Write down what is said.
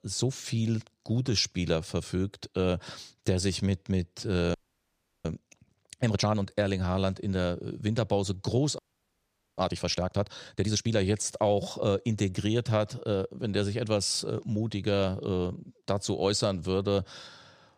so viel gute Spieler verfügt, der sich mit mit Emre Can und Erling Haaland in der Winterpause großartig verstärkt hat, der diese Spieler jetzt auch äh, integriert hat, äh, wenn der sich etwas äh, mutiger äh, dazu äußern würde.